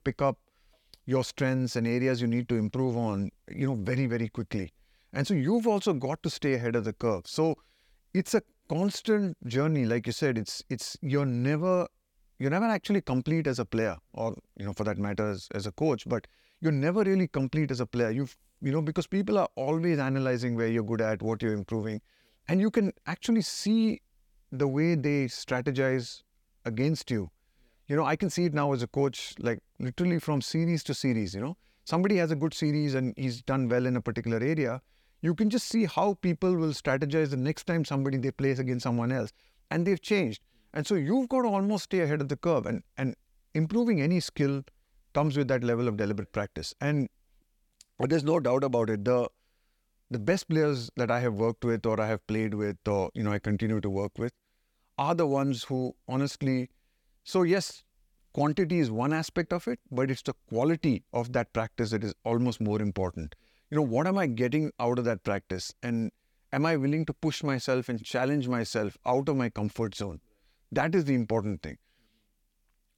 pick up your strengths and areas you need to improve on, you know, very, very quickly. And so you've also got to stay ahead of the curve. So it's a constant journey, like you said, it's it's you're never you never actually complete as a player or, you know, for that matter, as, as a coach, but you're never really complete as a player. You've, you know, because people are always analyzing where you're good at, what you're improving, and you can actually see the way they strategize against you. You know, I can see it now as a coach, like literally from series to series, you know, somebody has a good series and he's done well in a particular area. You can just see how people will strategize the next time somebody they play against someone else and they've changed. And so you've got to almost stay ahead of the curve and, and improving any skill comes with that level of deliberate practice. And but there's no doubt about it. The, the best players that I have worked with or I have played with or, you know, I continue to work with are the ones who honestly... So yes, quantity is one aspect of it, but it's the quality of that practice that is almost more important. You know, what am I getting out of that practice? And am I willing to push myself and challenge myself out of my comfort zone? That is the important thing